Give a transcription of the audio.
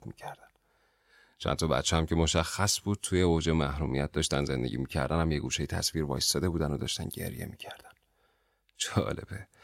میکردن چند تا بچه هم که مشخص بود توی اوج محرومیت داشتن زندگی میکردن هم یه گوشه تصویر وایساده بودن و داشتن گریه میکردن جالبه